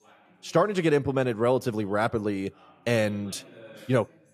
starting to get implemented relatively rapidly, and you know